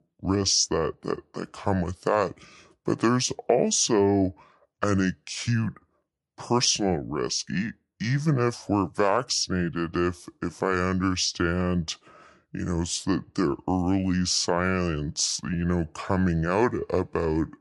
risks that that, that come with that. But there is also an acute personal risk, e- even if we're vaccinated. If if I understand, you know, so that the early science, you know, coming out about